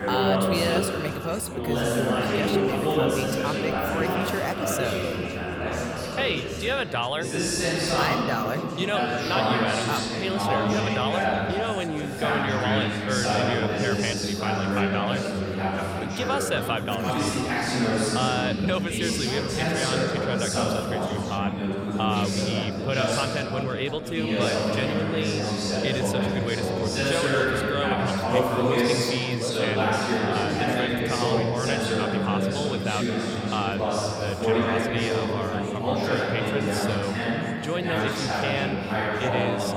uh, tweet at us or make a post because your suggestion may become a topic for a future episode. Hey, do you have a dollar? I have a dollar. You know, not you, Adam. Oh. hey, listener, you have a dollar? You know, when you go into your wallet or into a pair of pants and you find like five dollars, give us that five dollars maybe. Uh, no, but seriously, we have a Patreon, patreon.com great screen pod. Uh, we put up content when we're able to, but genuinely, it is such a good way to support the show. It helps us grow. It helps pay for our hosting fees, and uh, the trip to Halloween Horror Nights would not be possible without uh, the generosity of our of our current patrons. So, join them if you can. It is